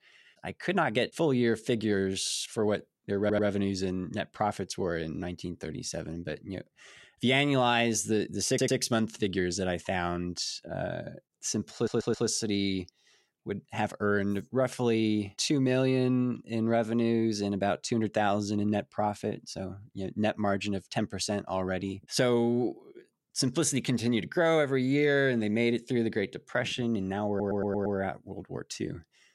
I could not get full year figures for what their revenues and net profits were in 1937, but you know, if you annualize the the six month figures that I found, uh, Simplicity would have earned roughly two million in revenues and about two hundred thousand in net profit. So, you know, net margin of ten percent already. So. Simplicity continued to grow every year, and they made it through the Great Depression. And now we're at World War II.